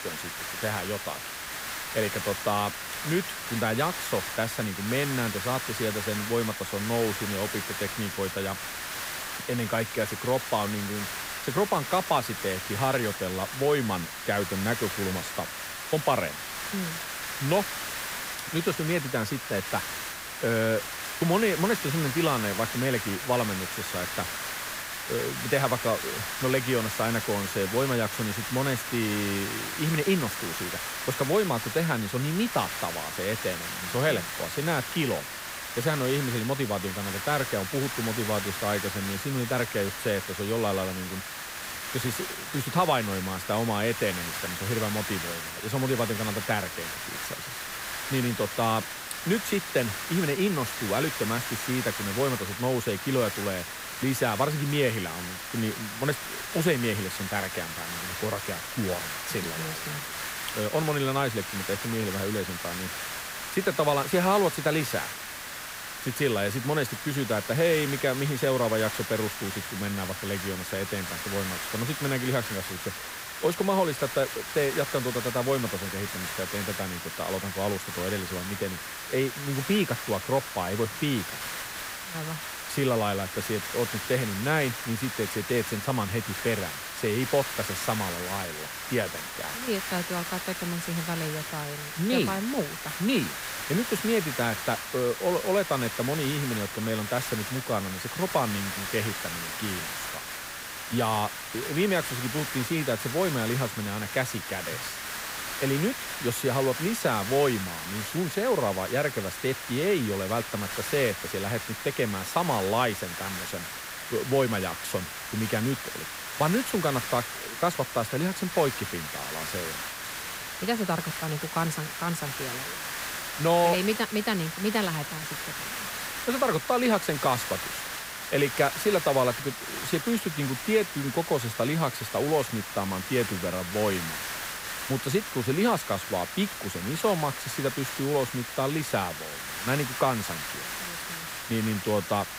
sitten, kun tehdään jotakin. Eli tota, nyt kun tämä jakso tässä niin kuin mennään, te saatte sieltä sen voimatason nousun ja opitte tekniikoita ja ennen kaikkea se kroppa on niin kuin, se kropan kapasiteetti harjoitella voiman käytön näkökulmasta on parempi. Mm. No, nyt jos me mietitään sitten, että kun moni, monesti on sellainen tilanne, vaikka meilläkin valmennuksessa, että me vaikka, no legionassa aina kun on se voimajakso, niin sitten monesti ihminen innostuu siitä. Koska voimaa kun tehdään, niin se on niin mitattavaa se eteneminen. Se on helppoa. Se näet kilot. Ja sehän on ihmiselle motivaation kannalta tärkeää. On puhuttu motivaatiosta aikaisemmin ja siinä oli tärkeää just se, että se on jollain lailla niin kun, kun siis pystyt havainnoimaan sitä omaa etenemistä, niin se on hirveän motivoivaa. Ja se on motivaation kannalta tärkeintäkin itse asiassa. Niin, niin tota, nyt sitten ihminen innostuu älyttömästi siitä, kun ne voimatasot nousee, kiloja tulee lisää. Varsinkin miehillä on, niin kun, niin monesti, usein miehillä se on tärkeämpää niin ne korkeat kuormat sillä Joo, lailla. Niin öö, on monilla naisillekin, mutta ehkä miehille vähän yleisempää. Niin. Sitten tavallaan haluat sitä lisää sit Ja sitten monesti kysytään, että hei, mikä, mihin seuraava jakso perustuu kun mennään vaikka legionassa eteenpäin sitä voimauksesta. No sitten mennäänkin lihaksen kasvatukseen. Olisiko mahdollista, että te jatkan tuota, tätä voimatason kehittämistä ja teen tätä, niinku että aloitanko alusta tuo edellisen vai miten, niin ei niin piikattua kroppaa, ei voi piikata. Aivan. Sillä lailla, että sä oot nyt tehnyt näin, niin sitten, että siet teet sen saman heti perään. Se ei potkase samalla lailla, tietenkään. Niin, että täytyy alkaa tekemään siihen väliin jotain, niin. jotain muuta. Niin. Ja nyt jos mietitään, että ö, oletan, että moni ihminen, jotka meillä on tässä nyt mukana, niin se kropan niin kuin kehittäminen kiinnostaa. Ja viime jaksossakin puhuttiin siitä, että se voima ja lihas menee aina käsi kädessä. Eli nyt, jos sinä haluat lisää voimaa, niin sun seuraava järkevä steppi ei ole välttämättä se, että sinä lähdet nyt tekemään samanlaisen tämmöisen voimajakson kuin mikä nyt oli. Vaan nyt sun kannattaa kasvattaa sitä lihaksen poikkipintaalaa seuraavaksi. Mitä se tarkoittaa niin kuin kansan, kansankielellä? No, Eli mitä, mitä, niin kuin, mitä, lähdetään sitten tekemään? No se tarkoittaa lihaksen kasvatusta. Eli sillä tavalla, että kun sinä pystyt niin tietyn kokoisesta lihaksesta ulosmittaamaan tietyn verran voimaa, mutta sitten kun se lihas kasvaa pikkusen isommaksi, sitä pystyy ulos mittaamaan lisää voimaa. Näin niin kuin kansan Niin, niin tuota,